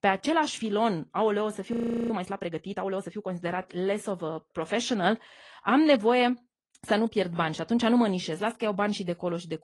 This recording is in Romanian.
Pe același filon, au o să fiu mai slab pregătit, au o să fiu considerat less of a professional, am nevoie să nu pierd bani și atunci nu mă nișez. Las că iau bani și de colo și de